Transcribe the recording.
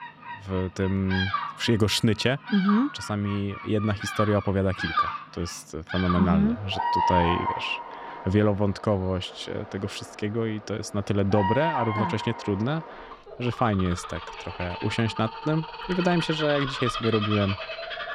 w tym, w jego sznycie, mm-hmm. czasami jedna historia opowiada kilka. To jest fenomenalne, mm-hmm. że tutaj wiesz, wielowątkowość tego wszystkiego i to jest na tyle dobre, a równocześnie tak. trudne, że fajnie jest tak trochę usiąść nad tym. I wydaje mi się, że jak dzisiaj sobie robiłem